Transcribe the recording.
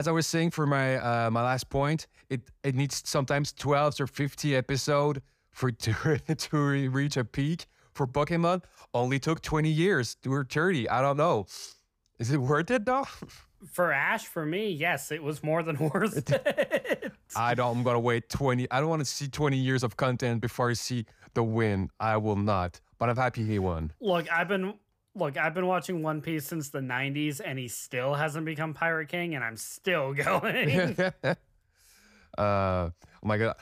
I was saying for my uh, my last point, it it needs sometimes 12 or 50 episode for to, to reach a peak for pokemon only took 20 years We're 30 i don't know is it worth it though for ash for me yes it was more than worth it i don't i'm gonna wait 20 i don't wanna see 20 years of content before i see the win i will not but i'm happy he won look i've been look i've been watching one piece since the 90s and he still hasn't become pirate king and i'm still going Uh, Oh my god!